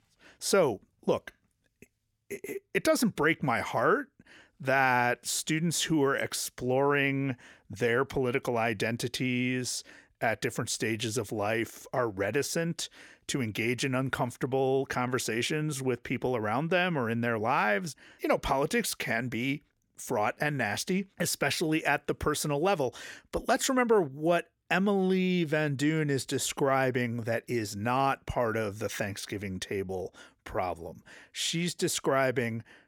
so look it doesn't break my heart that students who are exploring their political identities at different stages of life are reticent to engage in uncomfortable conversations with people around them or in their lives. you know, politics can be fraught and nasty, especially at the personal level. but let's remember what emily van dune is describing that is not part of the thanksgiving table problem. she's describing